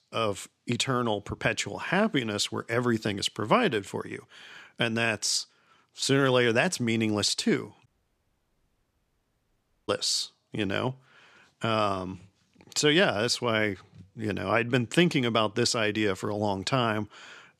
of eternal, perpetual happiness where everything is provided for you. And that's sooner or later, that's meaningless too, endless, you know? Um, so, yeah, that's why, you know, I'd been thinking about this idea for a long time.